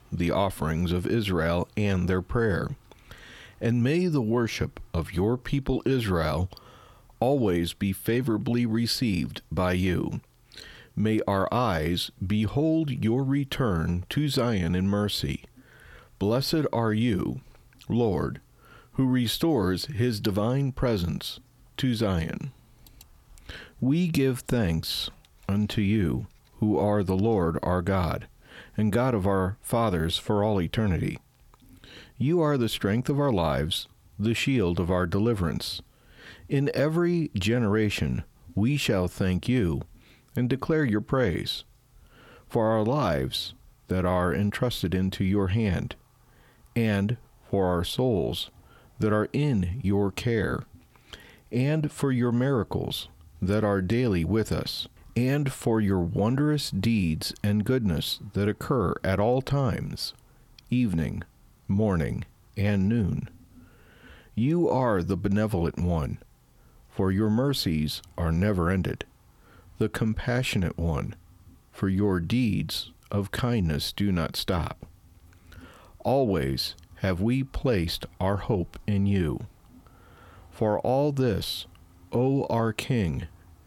the offerings of Israel and their prayer, and may the worship of your people Israel always be favorably received by you. May our eyes behold your return to Zion in mercy. Blessed are you, Lord, who restores his divine presence to Zion. We give thanks unto you. Who are the Lord our God, and God of our fathers for all eternity. You are the strength of our lives, the shield of our deliverance. In every generation we shall thank you, and declare your praise, for our lives that are entrusted into your hand, and for our souls that are in your care, and for your miracles that are daily with us and for your wondrous deeds and goodness that occur at all times, evening, morning, and noon. You are the Benevolent One, for your mercies are never ended; the Compassionate One, for your deeds of kindness do not stop. Always have we placed our hope in You. For all this, O our King!